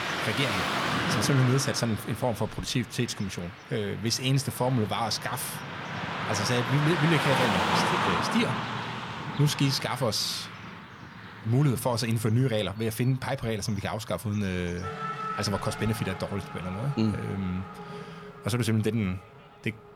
regering, som simpelthen nedsatte sådan en form for produktivitetskommission, hvis eneste formel var at skaffe... Altså sagde, at vi vil ikke have at men stiger. Nu skal I skaffe os mulighed for os at indføre nye regler, ved at finde pejperegler, som vi kan afskaffe uden... Øh, altså, hvor cost-benefit er dårligt på en eller anden måde. Mm. Øhm, og så er det simpelthen det,